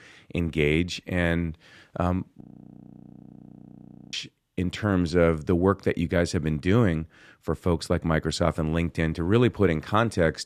engage. And um, Scorch in terms of the work that you guys have been doing for folks like Microsoft and LinkedIn to really put in